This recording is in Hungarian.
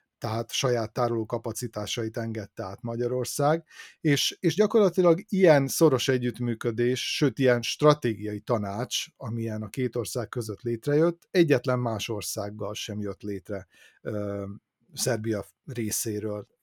tehát saját tároló kapacitásait engedte át Magyarország, és, és gyakorlatilag ilyen szoros együttműködés, sőt ilyen stratégiai tanács, amilyen a két ország között létrejött, egyetlen más országgal sem jött létre Szerbia részéről,